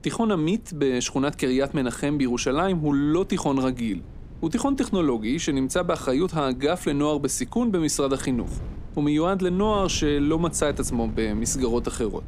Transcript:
תיכון עמית בשכונת קריית מנחם בירושלים הוא לא תיכון רגיל. הוא תיכון טכנולוגי שנמצא באחריות האגף לנוער בסיכון במשרד החינוך. הוא מיועד לנוער שלא מצא את עצמו במסגרות אחרות.